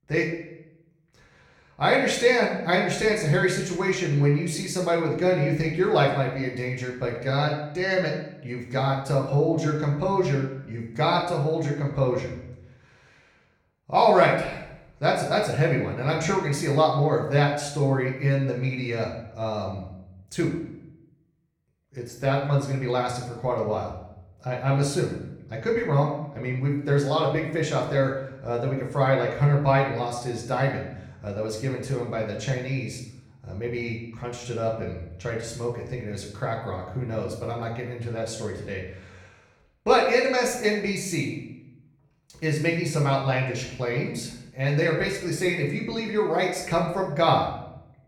They. I understand. I understand it's a hairy situation when you see somebody with a gun and you think your life might be in danger. But god damn it, you've got to hold your composure. You've got to hold your composure. All right, that's a, that's a heavy one, and I'm sure we're going to see a lot more of that story in the media um two it's that one's going to be lasting for quite a while I, i'm assuming i could be wrong i mean we've, there's a lot of big fish out there uh, that we could fry like hunter biden lost his diamond uh, that was given to him by the chinese uh, maybe he crunched it up and tried to smoke it thinking it was a crack rock who knows but i'm not getting into that story today but nmsnbc is making some outlandish claims and they are basically saying if you believe your rights come from god